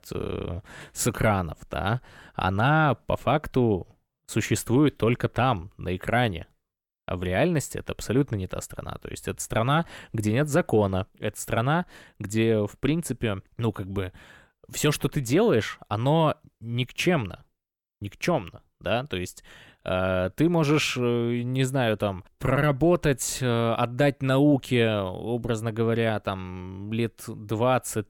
с экранов, да, она по факту существует только там, на экране. А в реальности это абсолютно не та страна. То есть это страна, где нет закона. Это страна, где, в принципе, ну, как бы... Все, что ты делаешь, оно никчемно, никчемно, да, то есть э, ты можешь, не знаю, там проработать, э, отдать науке, образно говоря, там лет